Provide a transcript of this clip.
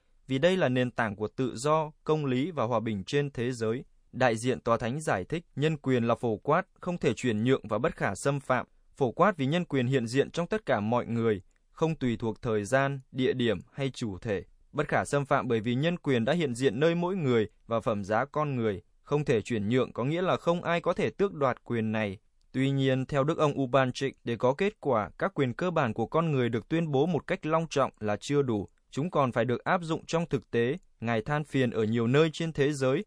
vì đây là nền tảng của tự do, công lý và hòa bình trên thế giới. Đại diện Tòa thánh giải thích, nhân quyền là phổ quát, không thể chuyển nhượng và bất khả xâm phạm. Phổ quát vì nhân quyền hiện diện trong tất cả mọi người, không tùy thuộc thời gian, địa điểm hay chủ thể. Bất khả xâm phạm bởi vì nhân quyền đã hiện diện nơi mỗi người và phẩm giá con người, không thể chuyển nhượng có nghĩa là không ai có thể tước đoạt quyền này tuy nhiên theo đức ông uban trịnh để có kết quả các quyền cơ bản của con người được tuyên bố một cách long trọng là chưa đủ chúng còn phải được áp dụng trong thực tế ngài than phiền ở nhiều nơi trên thế giới